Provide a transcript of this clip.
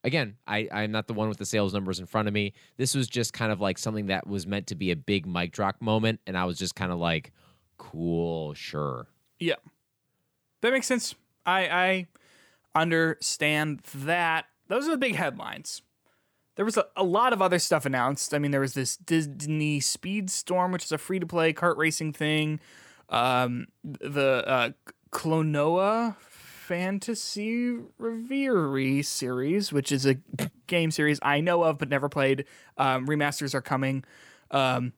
again, I, I'm not the one with the sales numbers in front of me. This was just kind of like something that was meant to be a big mic drop moment, and I was just kind of like, cool, sure. Yeah. If that makes sense. I, I understand that. Those are the big headlines. There was a, a lot of other stuff announced. I mean, there was this Disney Speedstorm, which is a free-to-play kart racing thing. Um, the Clonoa uh, Fantasy Reverie series, which is a game series I know of but never played. Um, remasters are coming um,